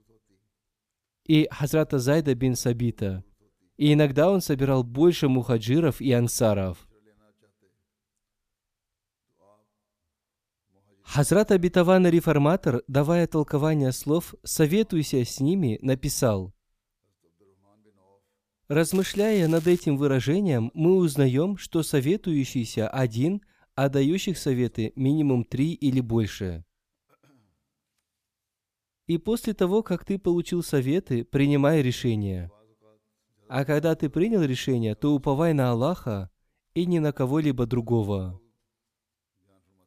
и Хазрата Зайда бин Сабита. И иногда он собирал больше мухаджиров и ансаров. Хазрат абитавана Реформатор, давая толкование слов «Советуйся с ними», написал Размышляя над этим выражением, мы узнаем, что советующийся один, а дающих советы минимум три или больше. И после того, как ты получил советы, принимай решение. А когда ты принял решение, то уповай на Аллаха и не на кого-либо другого.